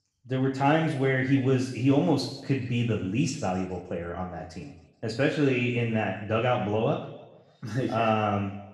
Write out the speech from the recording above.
there were times where he was he almost could be the least valuable player on that team, especially in that dugout blowup. yeah. Um